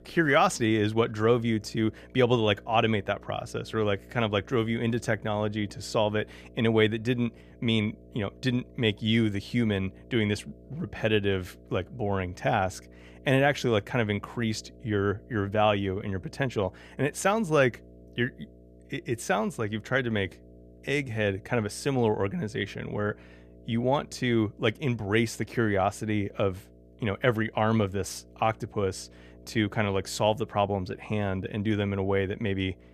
curiosity is what drove you to be able to like automate that process or like kind of like drove you into technology to solve it in a way that didn't mean, you know, didn't make you the human doing this repetitive, like boring task. And it actually like kind of increased your your value and your potential. And it sounds like you're it, it sounds like you've tried to make Egghead kind of a similar organization where you want to like embrace the curiosity of you know every arm of this octopus to kind of like solve the problems at hand and do them in a way that maybe